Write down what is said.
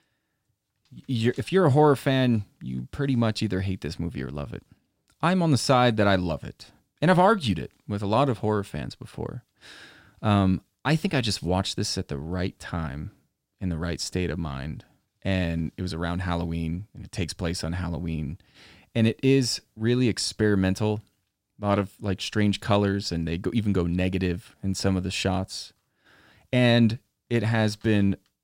You're, if you're a horror fan, you pretty much either hate this movie or love it. I'm on the side that I love it. And I've argued it with a lot of horror fans before. Um, I think I just watched this at the right time, in the right state of mind. And it was around Halloween, and it takes place on Halloween. And it is really experimental. A lot of like strange colors, and they go, even go negative in some of the shots. And it has been.